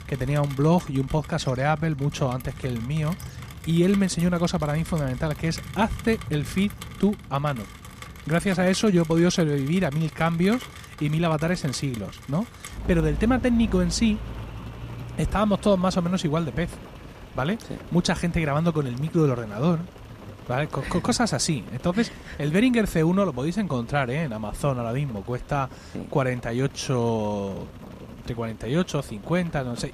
que tenía un blog y un podcast sobre Apple mucho antes que el mío, y él me enseñó una cosa para mí fundamental, que es, hazte el feed tú a mano. Gracias a eso yo he podido sobrevivir a mil cambios y mil avatares en siglos, ¿no? Pero del tema técnico en sí, estábamos todos más o menos igual de pez. ¿vale? Sí. Mucha gente grabando con el micro del ordenador, ¿vale? Co- co- cosas así. Entonces, el Behringer C1 lo podéis encontrar ¿eh? en Amazon ahora mismo. Cuesta 48... Sí. Entre 48, 50...